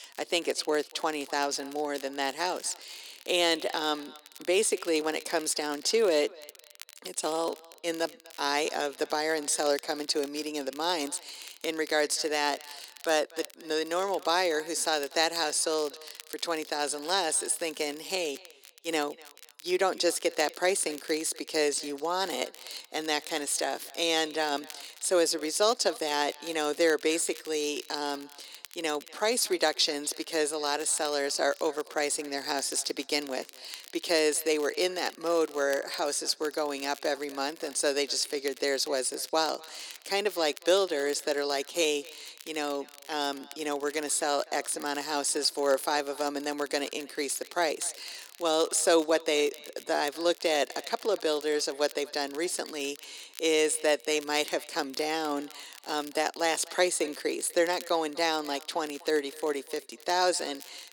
I think it's worth 20,000 more than that house. And um, basically when it comes down to it, it's all in the. Eye of the buyer and seller coming to a meeting of the minds in regards to that but the, the normal buyer who saw that that house sold for twenty thousand less is thinking hey you know you don't just get that price increase because you want it and that kind of stuff and um, so as a result of that you know they're basically um you know price reductions because a lot of sellers are overpricing their houses to begin with because they were in that mode where houses were going up every month and so they just figured theirs was as well kind of like builders that are like hey you know um you know we're going to sell x amount of houses for or five of them and then we're going to increase the price well so what they the, i've looked at a couple of builders of what they've done recently is that they might have come down um, that last price increase they're not going down like 20, 30, 40, 50,000,